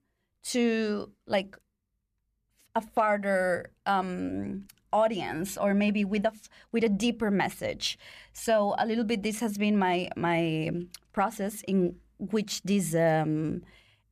to like? A farther um, audience, or maybe with a, f- with a deeper message. So, a little bit, this has been my, my process in which these um,